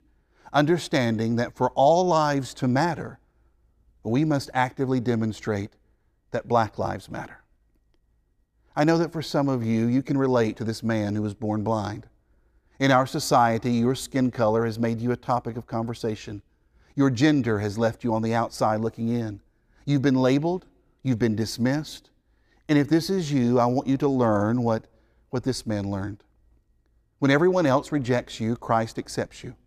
Understanding that for all lives to matter, we must actively demonstrate that black lives matter. I know that for some of you, you can relate to this man who was born blind. In our society, your skin color has made you a topic of conversation. Your gender has left you on the outside looking in. You've been labeled. You've been dismissed. And if this is you, I want you to learn what, what this man learned. When everyone else rejects you, Christ accepts you.